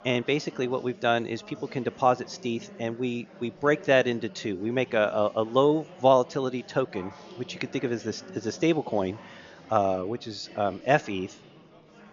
and basically what we've done is people can deposit STEETH and we we break that into two. We make a, a, a low volatility token. Which you can think of as, this, as a stable coin, uh, which is um, FETH.